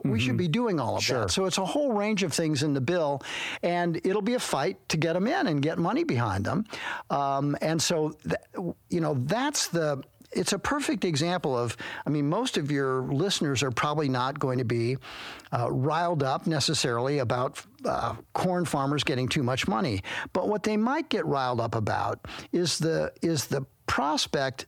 we should be doing all of sure. that so it's a whole range of things in the bill and it'll be a fight to get them in and get money behind them um, and so th- you know that's the it's a perfect example of i mean most of your listeners are probably not going to be uh, riled up necessarily about uh, corn farmers getting too much money but what they might get riled up about is the is the prospect